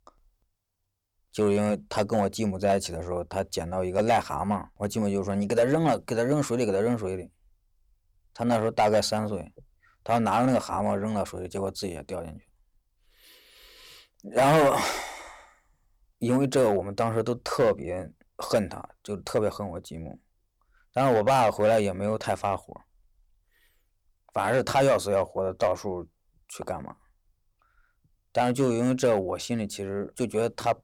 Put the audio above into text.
就是因为他跟我继母在一起的时候，他捡到一个癞蛤蟆，我继母就说你给他扔了，给他扔水里，给他扔水里。他那时候大概三岁。他拿着那个蛤蟆扔到水里，结果自己也掉进去。然后，因为这个，我们当时都特别恨他，就特别恨我继母。但是我爸回来也没有太发火，反而是他要死要活的到处去干嘛。但是就因为这，我心里其实就觉得他